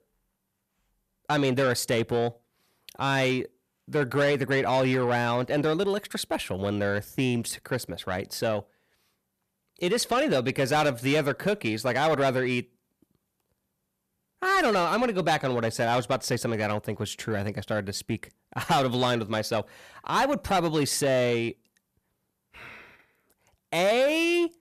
I mean, they're a staple. I they're great. They're great all year round, and they're a little extra special when they're themed to Christmas. Right, so. It is funny though because out of the other cookies, like I would rather eat. I don't know. I'm gonna go back on what I said. I was about to say something that I don't think was true. I think I started to speak out of line with myself. I would probably say A